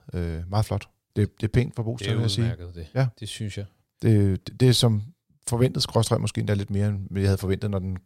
øh, meget flot. Det, det er pænt for brugstøj, vil jeg udmærket, sige. Det er ja. det. Ja. Det synes jeg. Det, det, det er som forventet skråstrøm måske endda lidt mere, end jeg havde forventet, når den